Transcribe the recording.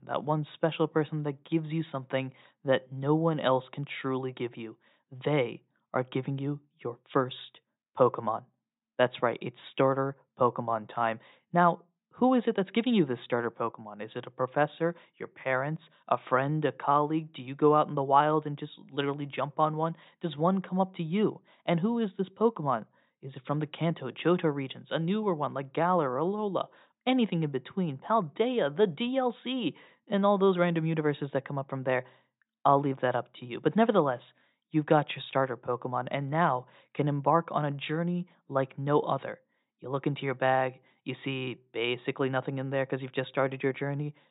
that one special person that gives you something that no one else can truly give you. They are giving you your first Pokemon. That's right, it's starter Pokemon time. Now, who is it that's giving you this starter Pokemon? Is it a professor, your parents, a friend, a colleague? Do you go out in the wild and just literally jump on one? Does one come up to you? And who is this Pokemon? Is it from the Kanto, Choto regions, a newer one like Galar or Lola? Anything in between, Paldea, the DLC, and all those random universes that come up from there, I'll leave that up to you. But nevertheless, you've got your starter Pokemon and now can embark on a journey like no other. You look into your bag, you see basically nothing in there because you've just started your journey.